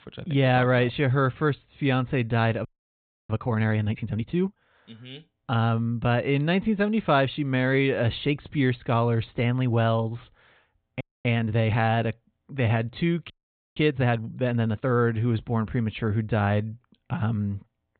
which I think yeah I right. She her first fiance died of a coronary in 1972, mm-hmm. um, but in 1975 she married a Shakespeare scholar Stanley Wells, and they had a they had two kids. They had the, and then then a third who was born premature who died. Um,